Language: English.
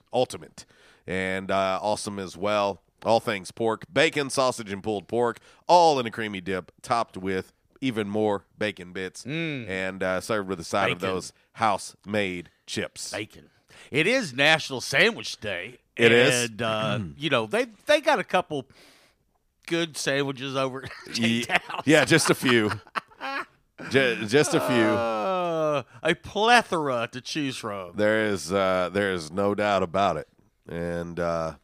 ultimate. And uh awesome as well. All things pork, bacon, sausage and pulled pork, all in a creamy dip topped with even more bacon bits, mm. and uh, served with a side bacon. of those house-made chips. Bacon. It is National Sandwich Day. It and, is. Uh, mm. You know they they got a couple good sandwiches over town. Ye- yeah, just a few. just, just a few. Uh, a plethora to choose from. There is uh, there is no doubt about it. And